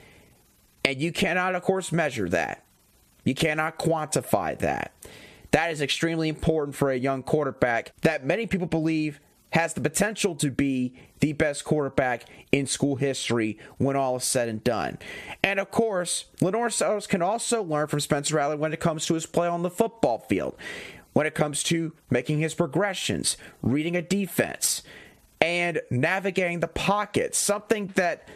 And you cannot, of course, measure that. You cannot quantify that. That is extremely important for a young quarterback that many people believe has the potential to be the best quarterback in school history when all is said and done. And of course, Lenore Sellers can also learn from Spencer Rattler when it comes to his play on the football field, when it comes to making his progressions, reading a defense. And navigating the pocket, something that